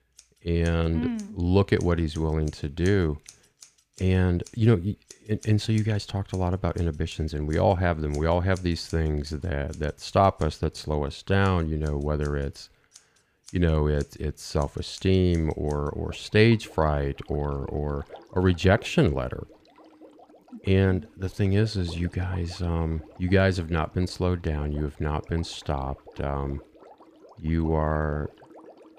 and mm. look at what he's willing to do, and you know. Y- and, and so you guys talked a lot about inhibitions and we all have them we all have these things that, that stop us that slow us down you know whether it's you know it's it's self-esteem or or stage fright or or a rejection letter and the thing is is you guys um you guys have not been slowed down you have not been stopped um you are